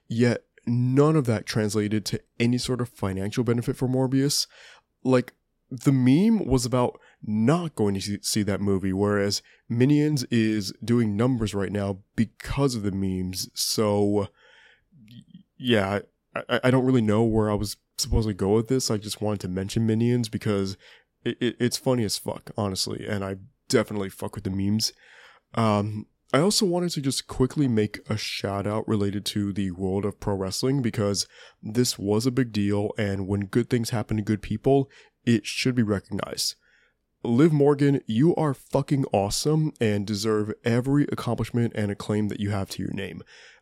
yet none of that translated to any sort of financial benefit for Morbius. Like, the meme was about not going to see that movie, whereas Minions is doing numbers right now because of the memes, so yeah, I, I don't really know where I was supposed to go with this, I just wanted to mention Minions because it, it, it's funny as fuck, honestly, and I Definitely fuck with the memes. Um, I also wanted to just quickly make a shout out related to the world of pro wrestling because this was a big deal, and when good things happen to good people, it should be recognized. Liv Morgan, you are fucking awesome and deserve every accomplishment and acclaim that you have to your name.